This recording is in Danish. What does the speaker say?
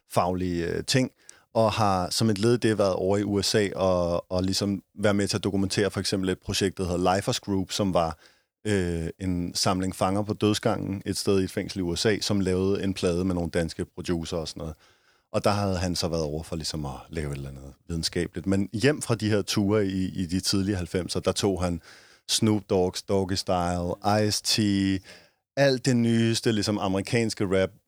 øh, øh, ting, og har som et led i det været over i USA og, og ligesom været med til at dokumentere for eksempel et projekt, der hedder Lifers Group, som var øh, en samling fanger på dødsgangen et sted i et fængsel i USA, som lavede en plade med nogle danske producer og sådan noget. Og der havde han så været over for ligesom at lave et eller andet videnskabeligt. Men hjem fra de her ture i, i de tidlige 90'er, der tog han Snoop Dogs Doggy Style, Ice-T, alt det nyeste, ligesom amerikanske rap,